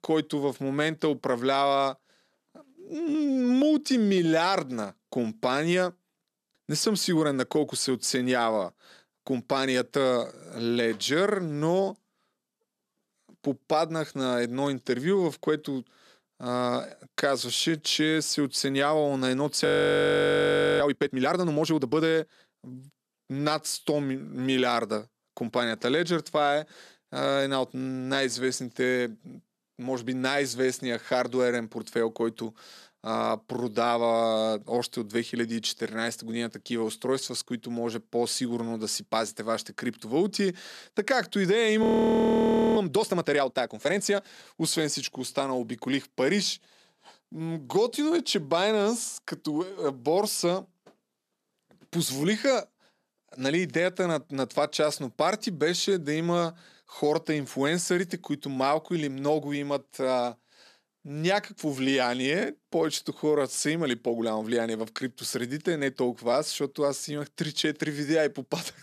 който в момента управлява мултимилиардна компания. Не съм сигурен на колко се оценява компанията Ledger, но попаднах на едно интервю, в което а, казваше, че се оценявало на 1,5 милиарда, но можело да бъде над 100 милиарда. Компанията Ledger, това е а, една от най-известните може би най-известният хардуерен портфел, който а, продава още от 2014 година такива устройства, с които може по-сигурно да си пазите вашите криптовалути. Така както идея, имам доста материал от тая конференция. Освен всичко остана, обиколих Париж. М- готино е, че Binance като борса позволиха нали, идеята на, на това частно парти беше да има хората, инфуенсърите, които малко или много имат а, някакво влияние. Повечето хора са имали по-голямо влияние в криптосредите, не толкова, аз, защото аз имах 3-4 видеа и попадах